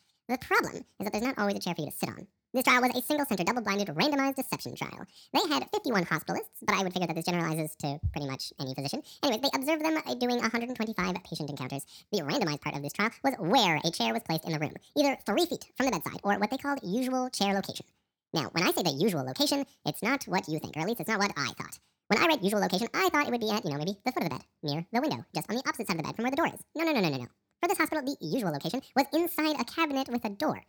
The problem is that there's not always a chair for you to sit on. This trial was a single center, double blinded, randomized deception trial. They had 51 hospitalists, but I would figure that this generalizes to pretty much any physician. Anyways, they observed them doing 125 patient encounters. The randomized part of this trial was where a chair was placed in the room, either three feet from the bedside or what they called usual chair location. Now, when I say the usual location, it's not what you think, or at least it's not what I thought. When I read usual location, I thought it would be at, you know, maybe the foot of the bed, near the window, just on the opposite side of the bed from where the door is. No, no, no, no, no, no. For this hospital, the usual location was inside a cabinet with a door.